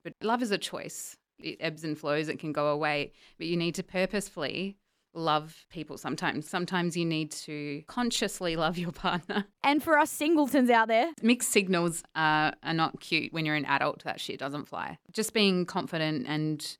But love is a choice. It ebbs and flows. It can go away, but you need to purposefully love people. Sometimes, sometimes you need to consciously love your partner. And for us singletons out there, mixed signals are, are not cute. When you're an adult, that shit doesn't fly. Just being confident and